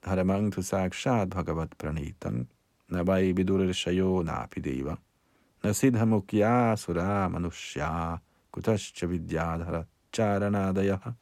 Har der mange til sagt, Shad Bhagavat Pranitan, Nabai Bidur Shayo Napideva, Nasidhamukya Hamukya Sura Manushya, Kutash Chavidyadhara Charanadaya,